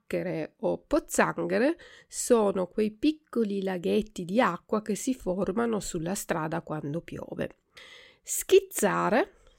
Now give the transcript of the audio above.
o pozzanghere sono quei piccoli laghetti di acqua che si formano sulla strada quando piove. Schizzare.